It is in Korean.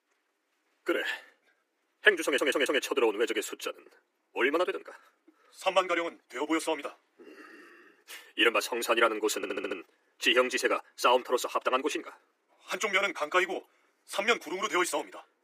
그래, 행주성에 쳐들어온 외적의 숫자는 얼마나 되던가? 산만가령은 되어 보였사옵니다. 음, 이른바 성산이라는 곳은 지형지세가 싸움터로서 합당한 곳인가? 한쪽 면은 강가이고, 삼면 구릉으로 되어 있사옵니다.